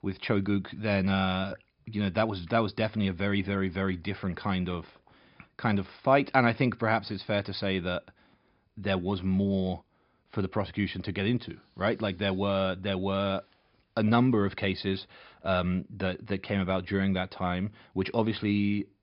with gook Then uh, you know that was that was definitely a very very very different kind of kind of fight. And I think perhaps it's fair to say that there was more for the prosecution to get into, right? Like there were there were a number of cases um, that that came about during that time, which obviously